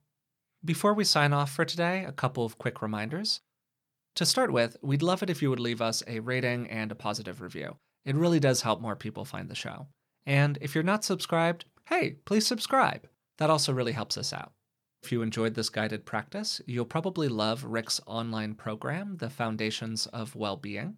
Before we sign off for today, a couple of quick reminders. To start with, we'd love it if you would leave us a rating and a positive review. It really does help more people find the show. And if you're not subscribed, hey, please subscribe. That also really helps us out. If you enjoyed this guided practice, you'll probably love Rick's online program, The Foundations of Wellbeing.